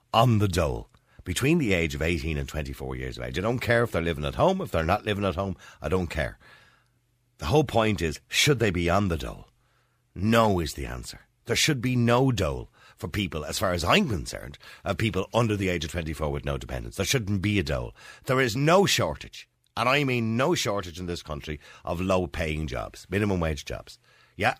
On the dole, between the age of eighteen and twenty four years of age, I don't care if they're living at home, if they're not living at home, I don't care. The whole point is should they be on the dole? No is the answer. There should be no dole for people, as far as I'm concerned, of people under the age of twenty four with no dependence. There shouldn't be a dole. There is no shortage, and I mean no shortage in this country of low paying jobs, minimum wage jobs. Yeah,